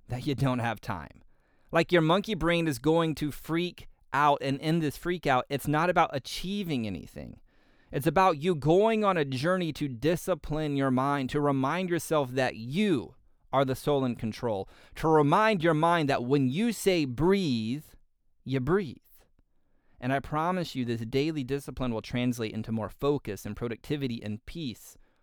that you don't have time. Like, your monkey brain is going to freak out, and end this freak out, it's not about achieving anything. It's about you going on a journey to discipline your mind, to remind yourself that you are the soul in control, to remind your mind that when you say breathe, you breathe. And I promise you, this daily discipline will translate into more focus and productivity and peace